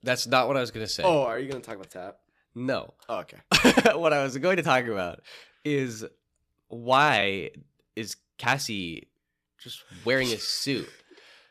that's not what i was going to say oh are you going to talk about the tap no oh, okay what i was going to talk about is why is cassie just wearing a suit